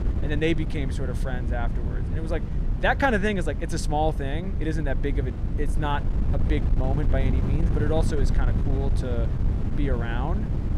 And then they became sort of friends afterwards. And it was like that kind of thing is like it's a small thing. It isn't that big of a it's not a big moment by any means, but it also is kind of cool to be around.